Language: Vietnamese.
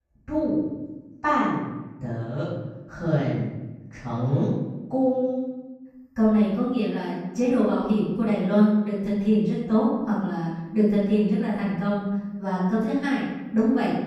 độ ban de thành công. Câu này có nghĩa là chế độ bảo hiểm của Đài Loan được thực hiện rất tốt hoặc là được thực hiện rất là thành công. Và câu thứ hai, đúng vậy